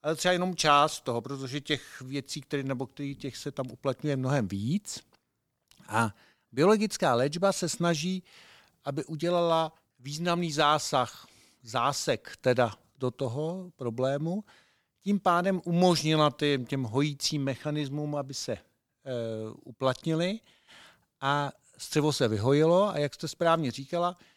ale třeba jenom část toho, protože těch věcí, které nebo který se tam uplatňuje mnohem víc. A biologická léčba se snaží aby udělala významný zásah, zásek teda do toho problému, tím pádem umožnila těm, těm hojícím mechanismům, aby se e, uplatnily a střevo se vyhojilo a jak jste správně říkala,